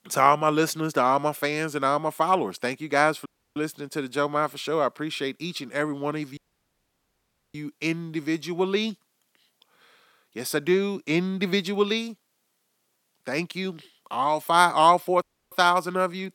to all my listeners, to all my fans, and all my followers, thank you guys for listening to the Joe Moffa Show. I appreciate each and every one of you individually. Yes, I do individually. Thank you, all five, all four thousand of you.